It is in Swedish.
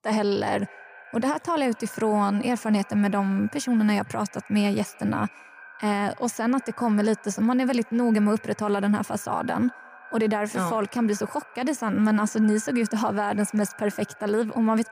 heller. Och det här talar jag utifrån erfarenheter med de personerna jag pratat med, gästerna. Eh, och sen att det kommer lite, så man är väldigt noga med att upprätthålla den här fasaden. Och Det är därför ja. folk kan bli så chockade sen men alltså, ni såg ut att ha världens mest perfekta liv och man vet